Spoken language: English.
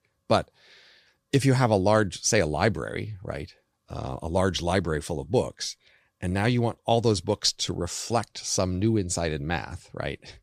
But if you have a large, say a library, right, uh, a large library full of books, and now you want all those books to reflect some new insight in math, right?